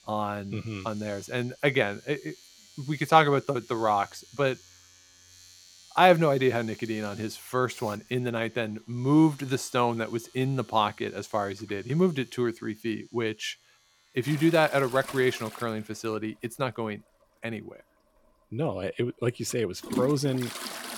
on mm-hmm. on theirs, and again, it, it, we could talk about the, the rocks. But I have no idea how Nicodine on his first one in the night then moved the stone that was in the pocket as far as he did. He moved it two or three feet, which, if you do that at a recreational curling facility, it's not going anywhere. No, it, it like you say, it was frozen.